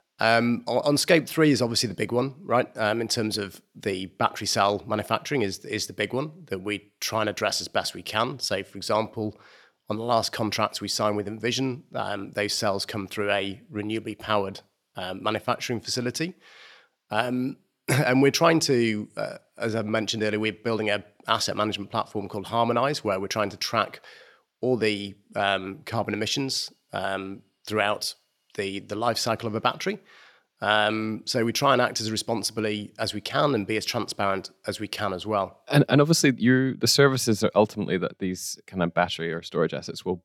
Um, on on scope three, is obviously the big one, right? Um, in terms of the battery cell manufacturing, is, is the big one that we try and address as best we can. So, for example, on the last contracts we signed with Envision, um, those cells come through a renewably powered uh, manufacturing facility. Um, and we're trying to, uh, as I mentioned earlier, we're building an asset management platform called Harmonize, where we're trying to track all the um, carbon emissions um, throughout the the life cycle of a battery, um, so we try and act as responsibly as we can and be as transparent as we can as well. And, and obviously, you the services are ultimately that these kind of battery or storage assets will